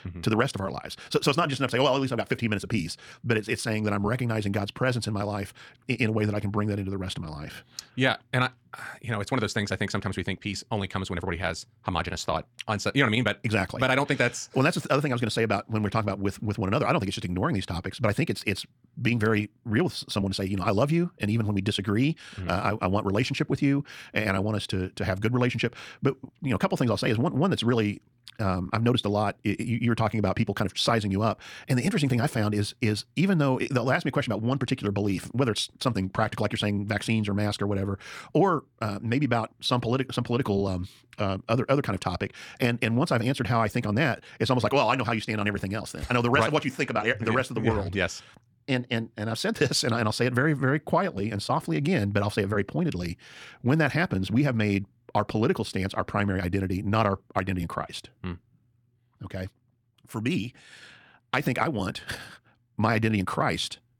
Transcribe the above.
to the rest of our lives. So, so, it's not just enough to say, "Oh, well, at least I've got 15 minutes of peace," but it's it's saying that I'm recognizing God's presence in my life in a way that I can bring that into the rest of my life. Yeah, and I, you know, it's one of those things. I think sometimes we think peace only comes when everybody has homogenous thought you know what i mean but exactly but i don't think that's well that's just the other thing i was going to say about when we're talking about with with one another i don't think it's just ignoring these topics but i think it's it's being very real with someone to say you know i love you and even when we disagree mm-hmm. uh, I, I want relationship with you and i want us to to have good relationship but you know a couple of things i'll say is one one that's really um, I've noticed a lot. It, you, you were talking about people kind of sizing you up, and the interesting thing I found is is even though it, they'll ask me a question about one particular belief, whether it's something practical like you're saying vaccines or mask or whatever, or uh, maybe about some political some political um, uh, other other kind of topic, and and once I've answered how I think on that, it's almost like well I know how you stand on everything else. Then I know the rest right. of what you think about er- the yeah. rest of the world. Yeah. Yes. And, and and I've said this and, I, and I'll say it very very quietly and softly again but I'll say it very pointedly when that happens we have made our political stance our primary identity not our identity in Christ hmm. okay for me I think I want my identity in Christ